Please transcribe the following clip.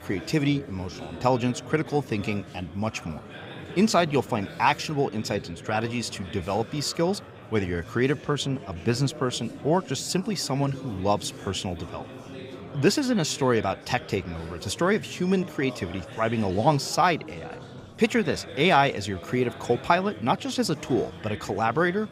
creativity, emotional intelligence, critical thinking, and much more. Inside, you'll find actionable insights and strategies to develop these skills, whether you're a creative person, a business person, or just simply someone who loves personal development. This isn't a story about tech taking over. It's a story of human creativity thriving alongside AI. Picture this: AI as your creative co-pilot, not just as a tool, but a collaborator